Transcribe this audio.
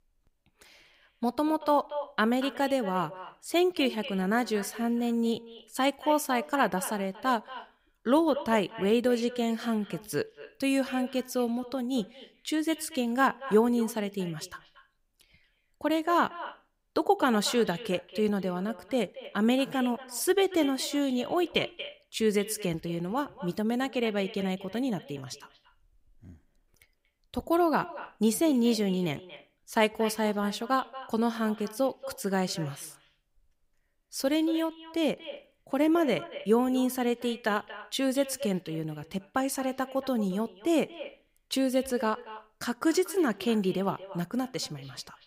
。もともとアメリカでは1973年に最高裁から出されたロー対ウェイド事件判決という判決をもとに、中絶権が容認されていました。これが、どこかの州だけというのではなくて、アメリカのすべての州において、中絶権というのは認めなければいけないことになっていました、うん。ところが、2022年、最高裁判所がこの判決を覆します。それによって、これまで容認されていた中絶権というのが撤廃されたことによって、中絶が確実な権利では